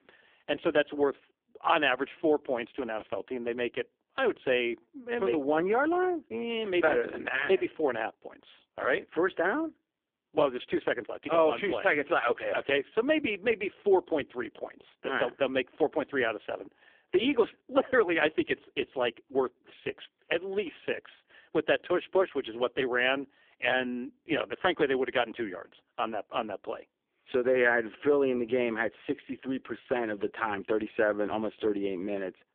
And so that's worth, on average, four points to an NFL team. They make it, I would say, From maybe. From the one yard line? Eh, it's maybe better than that. Maybe four and a half points. All right. First down? Well, there's two seconds left to get oh, one Oh, two play. seconds left. Okay, okay, okay. So maybe maybe four point three points that they'll, right. they'll make four point three out of seven. The Eagles, literally, I think it's it's like worth six at least six with that tush push, which is what they ran. And you know, the, frankly, they would have gotten two yards on that on that play. So they had Philly in the game had sixty three percent of the time, thirty seven almost thirty eight minutes